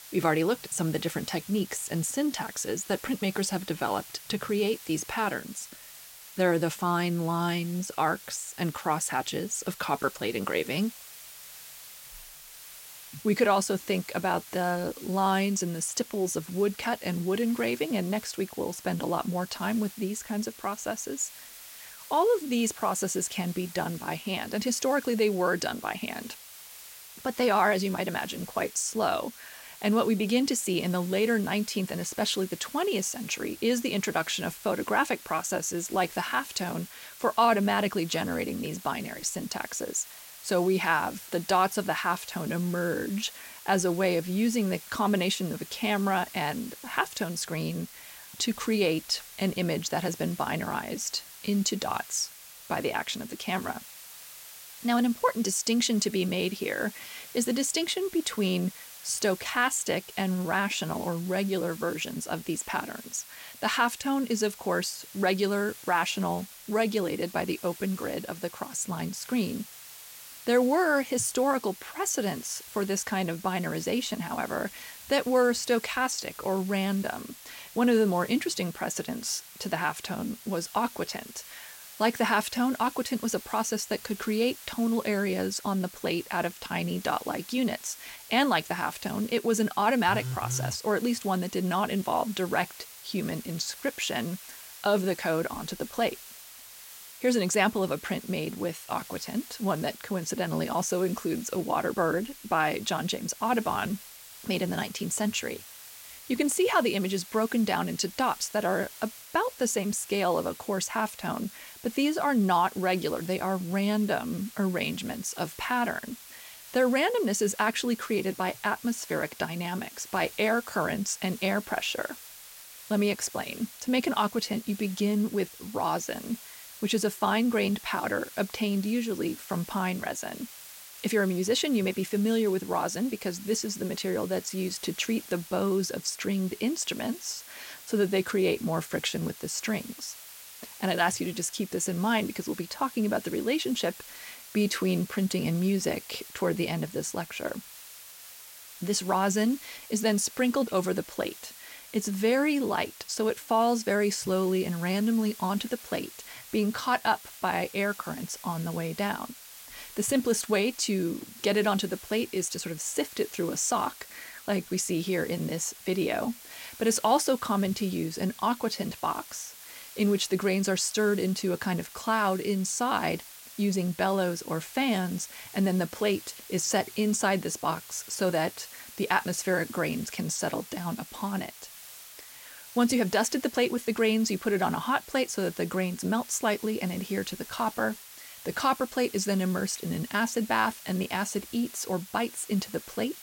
We've already looked at some of the different techniques and syntaxes that printmakers have developed to create these patterns. There are the fine lines, arcs, and crosshatches of copperplate engraving. We could also think about the lines and the stipples of woodcut and wood engraving. And next week, we'll spend a lot more time with these kinds of processes. All of these processes can be done by hand, and historically, they were done by hand. But they are, as you might imagine, quite slow. And what we begin to see in the later 19th and especially the 20th century is the introduction of photographic processes like the halftone for automatically generating these binary syntaxes. So we have the dots of the halftone emerge as a way of using the combination of a camera and a halftone screen to create an image that has been binarized into dots by the action of the camera. Now, an important distinction to be made here is the distinction between stochastic and rational or regular versions of these patterns. The halftone is, of course, regular, rational, regulated by the open grid of the cross line screen. There were historical precedents for this kind of binarization, however, that were stochastic or random. One of the more interesting precedents to the halftone was aquatint. Like the halftone, aquatint was a process that could create tonal areas on the plate out of tiny dot like units. And like the halftone, it was an automatic process, or at least one that did not involve direct human inscription of the code onto the plate. Here's an example of a print made with aquatint, one that coincidentally also includes a water bird by John James Audubon, made in the 19th century. You can see how the image is broken down into dots that are a about the same scale of a coarse halftone, but these are not regular. They are random arrangements of pattern. Their randomness is actually created by atmospheric dynamics, by air currents and air pressure. Let me explain. To make an aquatint, you begin with rosin, which is a fine grained powder obtained usually from pine resin. If you're a musician, you may be familiar with rosin because this is the material that's used to treat the bows of stringed instruments so that they create more friction with the strings. And I'd ask you to just keep this in mind because we'll be talking about the relationship between printing and music toward the end of this lecture. This rosin is then sprinkled over the plate. It's very light, so it falls very slowly and randomly onto the plate, being caught up by air currents on the way down. The simplest way to get it onto the plate is to sort of sift it through a sock, like we see here in this video. But it's also common to use an aquatint box, in which the grains are stirred into a kind of cloud inside using bellows or fans, and then the plate is set inside this box so that the atmospheric grains can settle down upon it. Once you have dusted the plate with the grains, you put it on a hot plate so that the grains melt slightly and adhere to the copper. The copper plate is then immersed in an acid bath, and the acid eats or bites into the